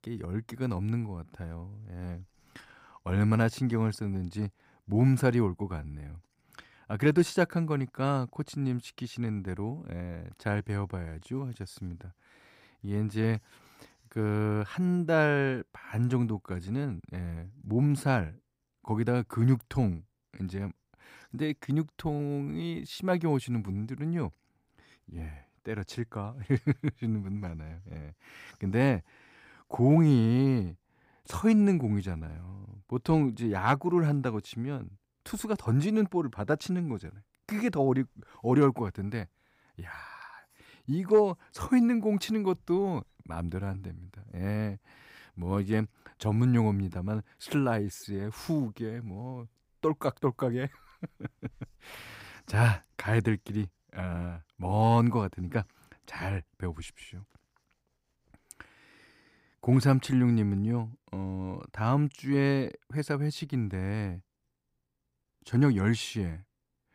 10개가 넘는 것 같아요. 예. 얼마나 신경을 썼는지 몸살이 올것 같네요. 아 그래도 시작한 거니까 코치님 지키시는 대로 예, 잘 배워봐야죠 하셨습니다. 예, 이제 그한달반 정도까지는 예, 몸살 거기다가 근육통 이제 근데 근육통이 심하게 오시는 분들은요, 예 때려칠까 이러시는 분 많아요. 예 근데 공이 서 있는 공이잖아요. 보통 이제 야구를 한다고 치면 투수가 던지는 볼을 받아치는 거잖아요. 그게 더 어려, 어려울 것 같은데, 야 이거 서 있는 공 치는 것도 마음대로 안 됩니다. 예. 뭐, 이게 전문 용어입니다만, 슬라이스에, 후에 뭐, 똘깍똘깍에. 자, 가야들끼리 아, 먼것 같으니까 잘 배워보십시오. 0376님은요, 어, 다음 주에 회사 회식인데, 저녁 10시에,